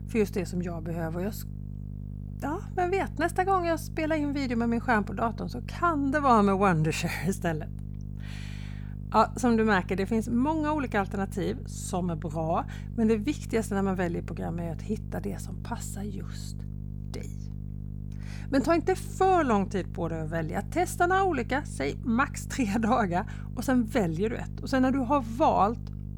för just det som jag behöver. Jag Ja, men vet nästa gång jag spelar in video med min skärm på datorn så kan det vara med Wondershare istället. Ja, som du märker, det finns många olika alternativ som är bra, men det viktigaste när man väljer program är att hitta det som passar just dig. Men ta inte för lång tid på dig att välja. Testa några olika, säg max tre dagar och sen väljer du ett. Och sen när du har valt,